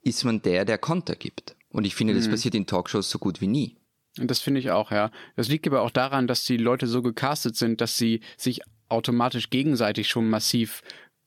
ist man der, der Konter gibt. Und ich finde, das mhm. passiert in Talkshows so gut wie nie. Und das finde ich auch, ja. Das liegt aber auch daran, dass die Leute so gecastet sind, dass sie sich automatisch gegenseitig schon massiv